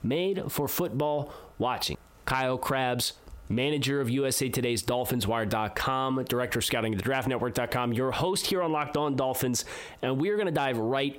made for football. Watching Kyle Krabs, manager of USA Today's dolphinswire.com, director of scouting at the draft your host here on Locked On Dolphins, and we are gonna dive right